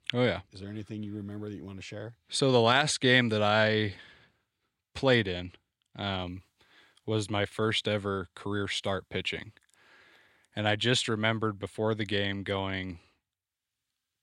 oh yeah is there anything you remember that you want to share so the last game that i played in um was my first ever career start pitching. And I just remembered before the game going,